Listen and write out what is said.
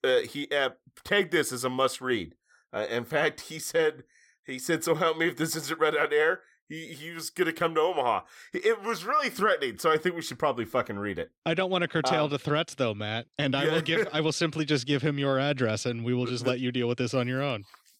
uh, he uh take this as a must read. Uh, in fact he said he said so help me if this isn't read on air. He he was gonna come to Omaha. It was really threatening, so I think we should probably fucking read it. I don't want to curtail uh, the threats though, Matt. And I yeah. will give I will simply just give him your address and we will just let you deal with this on your own.